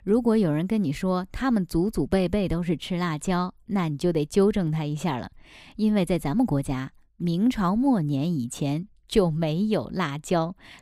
如果有人跟你说他们祖祖辈辈都是吃辣椒，那你就得纠正他一下了，因为在咱们国家，明朝末年以前就没有辣椒